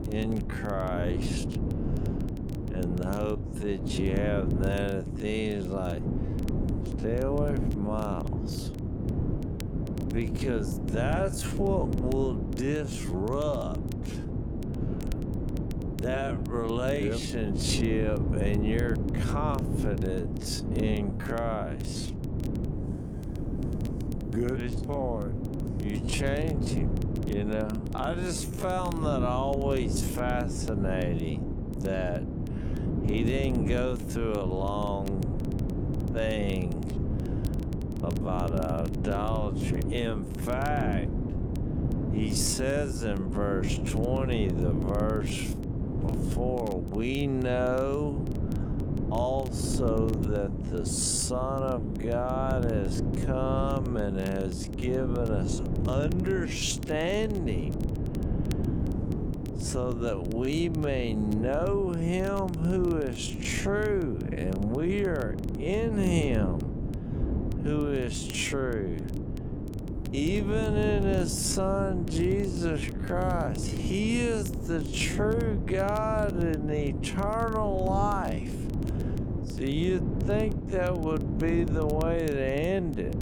in christ and the hope that you have and then the like stay away from models because that's what will disrupt that relationship yep. and your confidence in christ good point. you change him. you know, i just found that always fascinating that he didn't go through a long thing about idolatry. in fact, he says in verse 20, the verse before, we know also that the son of god has come and has given us understanding so that we may know him who is true and we are in him who is true. even in his son jesus christ, he is the true god and eternal life. so you'd think that would be the way to end it.